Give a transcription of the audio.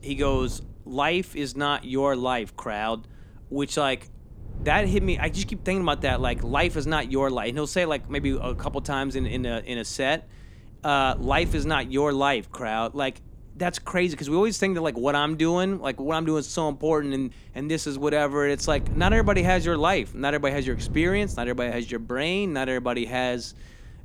he goes life is not your life crowd which like that hit me I just keep thinking about that like life is not your life and he'll say it, like maybe a couple times in in a in a set uh life is not your life crowd like that's crazy because we always think that like what I'm doing, like what I'm doing is so important and and this is whatever it's like not everybody has your life, not everybody has your experience, not everybody has your brain, not everybody has uh